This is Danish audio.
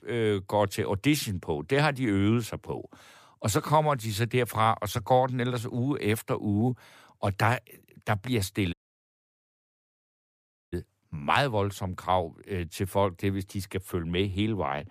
øh, går til audition på, det har de øvet sig på. Og så kommer de så derfra, og så går den ellers uge efter uge, og der, der bliver stillet meget voldsom krav øh, til folk, det, hvis de skal følge med hele vejen.